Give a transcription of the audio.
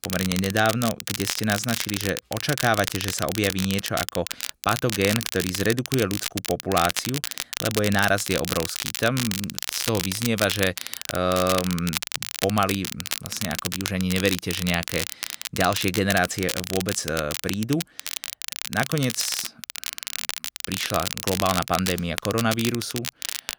pomerne nedávno, kde ste naznačili, že očakávate, že sa objaví niečo ako patogén, ktorý zredukuje ľudskú populáciu, lebo jej náraz je obrovský. Tam z toho vyznieva, že pomaly, vlastne ako by už ani neveríte, že nejaké ďalšie generácie vôbec prídu. Nakoniec, prišla globálna pandémia koronavírusu,